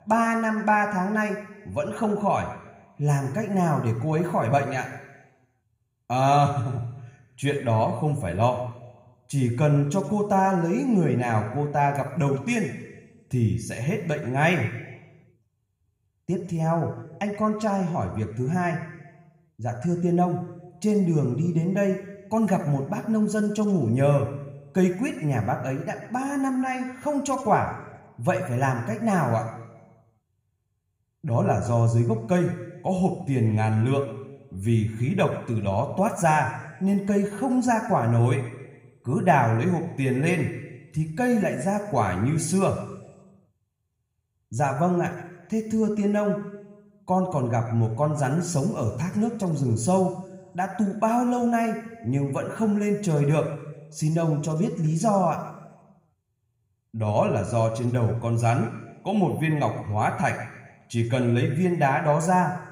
ba năm ba tháng nay vẫn không khỏi. Làm cách nào để cô ấy khỏi bệnh ạ? À? à, chuyện đó không phải lo. Chỉ cần cho cô ta lấy người nào cô ta gặp đầu tiên thì sẽ hết bệnh ngay. Tiếp theo, anh con trai hỏi việc thứ hai. Dạ thưa tiên ông, trên đường đi đến đây con gặp một bác nông dân trong ngủ nhờ, cây quýt nhà bác ấy đã ba năm nay không cho quả, vậy phải làm cách nào ạ? Đó là do dưới gốc cây có hộp tiền ngàn lượng vì khí độc từ đó toát ra nên cây không ra quả nổi. Cứ đào lấy hộp tiền lên thì cây lại ra quả như xưa. Dạ vâng ạ, thế thưa tiên ông, con còn gặp một con rắn sống ở thác nước trong rừng sâu, đã tù bao lâu nay nhưng vẫn không lên trời được xin ông cho biết lý do ạ đó là do trên đầu con rắn có một viên ngọc hóa thạch chỉ cần lấy viên đá đó ra